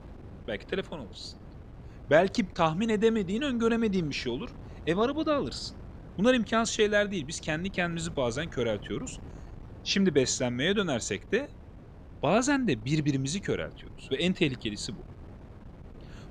Belki telefon alırsın. Belki tahmin edemediğin, öngöremediğin bir şey olur. Ev araba da alırsın. Bunlar imkansız şeyler değil. Biz kendi kendimizi bazen köreltiyoruz. Şimdi beslenmeye dönersek de Bazen de birbirimizi körertiyoruz Ve en tehlikelisi bu.